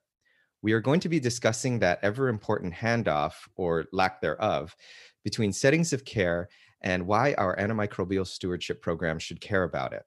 We are going to be discussing that ever important handoff or lack thereof between settings of care and why our antimicrobial stewardship program should care about it.